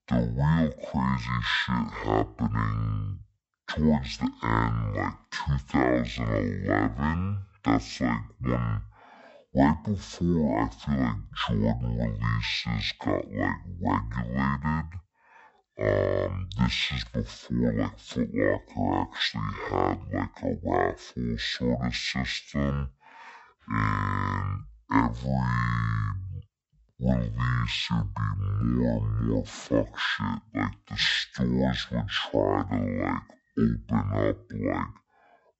the real crazy shit happening towards the end, like, 2011, that's, like, when right before I feel like Jordan releases got, like, regulated. Um, this is before, like, Foot Locker actually had, like, a raffle sort of system. And every... Release, it would be more and more fuck shit. Like the stores would try to like open up like